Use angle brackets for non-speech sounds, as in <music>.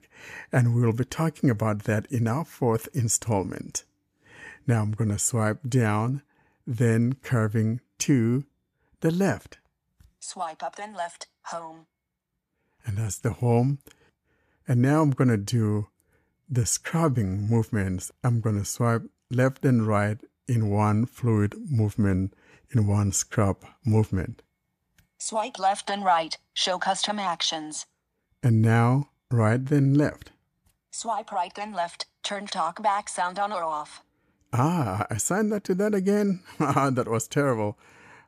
and we'll be talking about that in our fourth installment. Now I'm going to swipe down, then curving to the left. Swipe up, then left, home. And that's the home. And now I'm going to do the scrubbing movements. i'm going to swipe left and right in one fluid movement, in one scrub movement. swipe left and right, show custom actions. and now, right then left. swipe right then left, turn talk back, sound on or off. ah, i signed that to that again. <laughs> that was terrible.